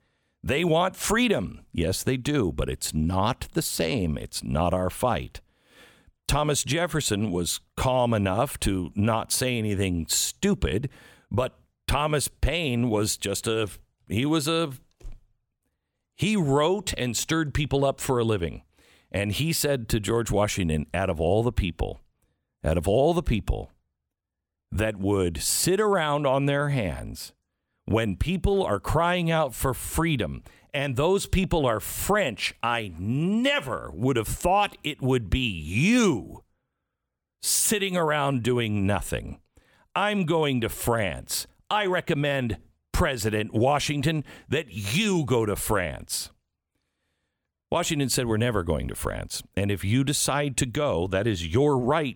They want freedom. Yes, they do, but it's not the same. It's not our fight. Thomas Jefferson was calm enough to not say anything stupid, but Thomas Paine was just a. He was a. He wrote and stirred people up for a living. And he said to George Washington, out of all the people, out of all the people, that would sit around on their hands when people are crying out for freedom, and those people are French. I never would have thought it would be you sitting around doing nothing. I'm going to France. I recommend, President Washington, that you go to France. Washington said, We're never going to France. And if you decide to go, that is your